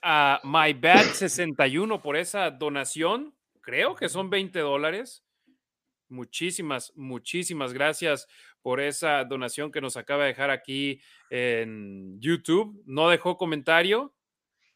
a MyBad61 por esa donación. Creo que son 20 dólares. Muchísimas, muchísimas gracias por esa donación que nos acaba de dejar aquí en YouTube. No dejó comentario,